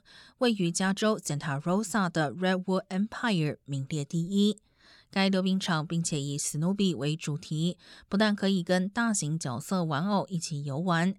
，位于加州 s 塔 Rosa 的 Redwood Empire 名列第一。该溜冰场并且以史努比为主题，不但可以跟大型角色玩偶一起游玩